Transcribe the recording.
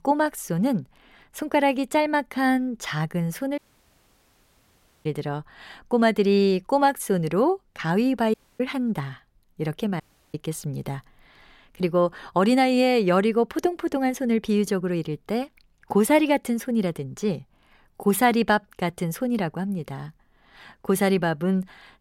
손가락이 짤막한 작은 손을 예를 들어 꼬마들이 꼬막손으로 가위바위보를 한다 이렇게 말할 있겠습니다. 그리고 어린아이의 여리고 포동포동한 손을 비유적으로 이를 때 고사리 같은 손이라든지 고사리밥 같은 손이라고 합니다. 고사리밥은